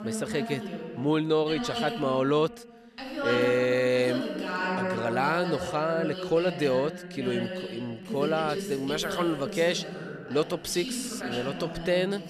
משחקת מול נוריץ', אחת מהעולות. אמ�, הגרלה נוחה לכל הדעות, כאילו עם, עם כל ה... את יודעת, מה שיכולנו לבקש, לא טופ 6 ולא טופ 10,